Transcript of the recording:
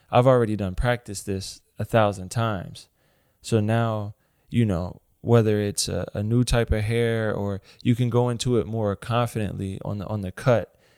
I've already done practice this a thousand times. So now, you know, whether it's a, a new type of hair or you can go into it more confidently on the on the cut